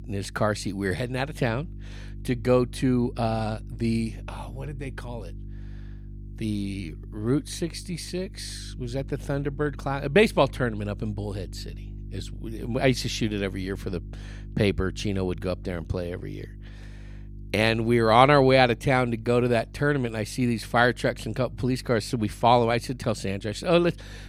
in his car seat we were heading out of town to go to uh the oh, what did they call it the route 66 was that the thunderbird Cl- a baseball tournament up in bullhead city is i used to shoot it every year for the paper chino would go up there and play every year and we were on our way out of town to go to that tournament and i see these fire trucks and police cars so we follow i should tell sandra so oh, let's